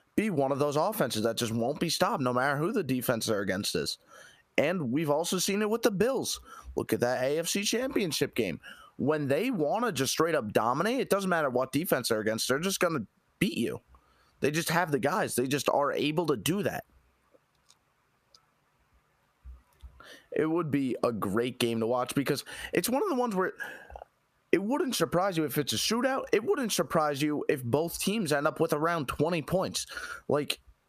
be one of those offenses that just won't be stopped, no matter who the defense they're against is. And we've also seen it with the Bills. Look at that AFC Championship game. When they want to just straight up dominate, it doesn't matter what defense they're against. They're just going to beat you. They just have the guys, they just are able to do that. It would be a great game to watch because it's one of the ones where it wouldn't surprise you if it's a shootout. It wouldn't surprise you if both teams end up with around 20 points. Like,